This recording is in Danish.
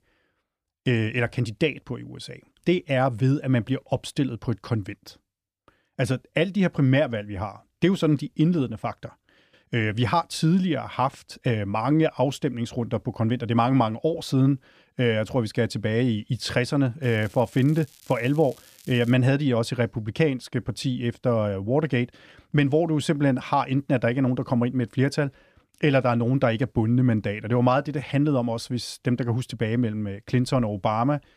eller kandidat på i USA. Det er ved, at man bliver opstillet på et konvent. Altså alle de her primærvalg, vi har, det er jo sådan de indledende faktorer. Vi har tidligere haft mange afstemningsrunder på konventer. Det er mange, mange år siden. Jeg tror, vi skal tilbage i 60'erne for at finde det. For alvor. Man havde de også i Republikanske parti efter Watergate. Men hvor du simpelthen har enten, at der ikke er nogen, der kommer ind med et flertal eller der er nogen, der ikke er bundne mandater. Det var meget det, det handlede om også, hvis dem, der kan huske tilbage mellem Clinton og Obama